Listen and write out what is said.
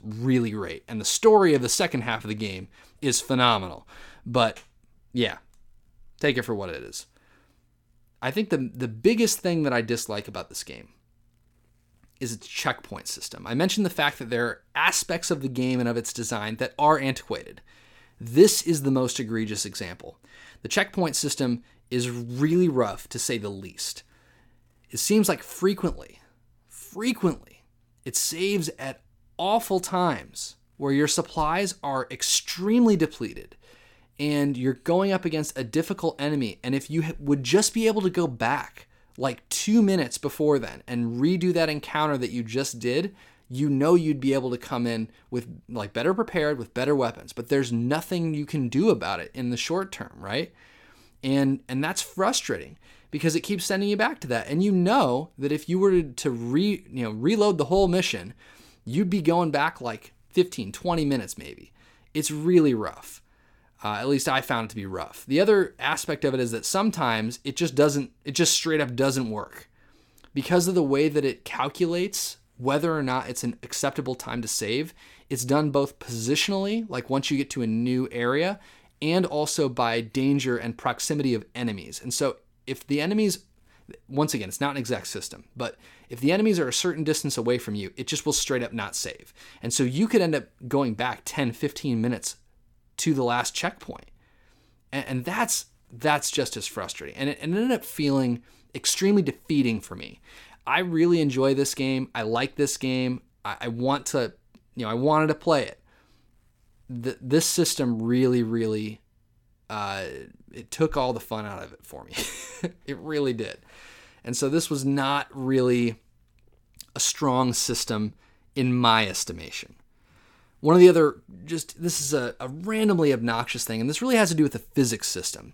really great, and the story of the second half of the game is phenomenal. But yeah, take it for what it is. I think the, the biggest thing that I dislike about this game is its checkpoint system. I mentioned the fact that there are aspects of the game and of its design that are antiquated. This is the most egregious example. The checkpoint system is really rough, to say the least it seems like frequently frequently it saves at awful times where your supplies are extremely depleted and you're going up against a difficult enemy and if you would just be able to go back like 2 minutes before then and redo that encounter that you just did you know you'd be able to come in with like better prepared with better weapons but there's nothing you can do about it in the short term right and and that's frustrating because it keeps sending you back to that and you know that if you were to re you know reload the whole mission you'd be going back like 15 20 minutes maybe it's really rough uh, at least i found it to be rough the other aspect of it is that sometimes it just doesn't it just straight up doesn't work because of the way that it calculates whether or not it's an acceptable time to save it's done both positionally like once you get to a new area and also by danger and proximity of enemies and so if the enemies once again it's not an exact system but if the enemies are a certain distance away from you it just will straight up not save and so you could end up going back 10 15 minutes to the last checkpoint and, and that's that's just as frustrating and it, and it ended up feeling extremely defeating for me i really enjoy this game i like this game i, I want to you know i wanted to play it the, this system really really uh, it took all the fun out of it for me it really did and so this was not really a strong system in my estimation one of the other just this is a, a randomly obnoxious thing and this really has to do with the physics system